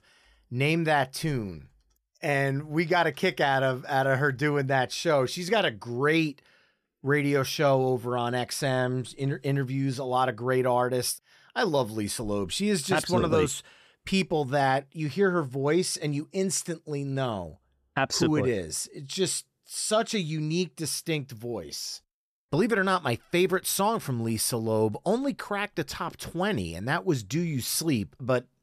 Name that tune, and we got a kick out of out of her doing that show. She's got a great radio show over on XM. Inter- interviews a lot of great artists. I love Lisa Loeb. She is just Absolutely. one of those people that you hear her voice and you instantly know Absolutely. who it is. It's just such a unique, distinct voice. Believe it or not, my favorite song from Lisa Loeb only cracked the top twenty, and that was "Do You Sleep?" But